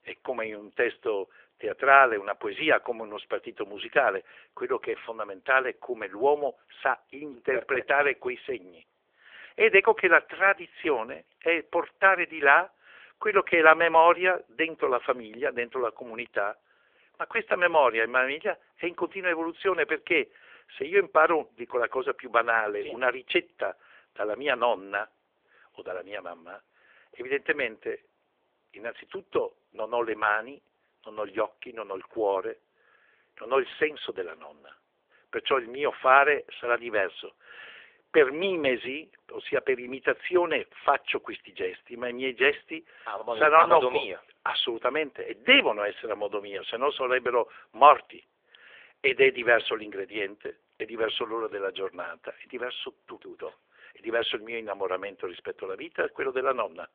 È come in un testo teatrale, una poesia, come uno spartito musicale, quello che è fondamentale è come l'uomo sa interpretare quei segni. Ed ecco che la tradizione è portare di là quello che è la memoria dentro la famiglia, dentro la comunità, ma questa memoria in famiglia è in continua evoluzione perché se io imparo, dico la cosa più banale, sì. una ricetta dalla mia nonna o dalla mia mamma, evidentemente Innanzitutto non ho le mani, non ho gli occhi, non ho il cuore, non ho il senso della nonna. Perciò il mio fare sarà diverso. Per mimesi, ossia per imitazione, faccio questi gesti, ma i miei gesti a modo, saranno a modo mo- mio. Assolutamente, e devono essere a modo mio, se no sarebbero morti. Ed è diverso l'ingrediente, è diverso l'ora della giornata, è diverso tutto, è diverso il mio innamoramento rispetto alla vita e quello della nonna.